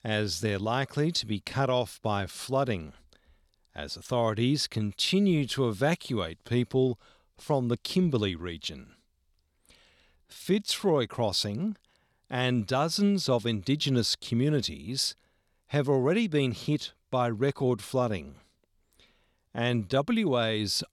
as they're likely to be cut off by flooding as authorities continue to evacuate people from the Kimberley region. Fitzroy Crossing and dozens of indigenous communities have already been hit by record flooding, and WA's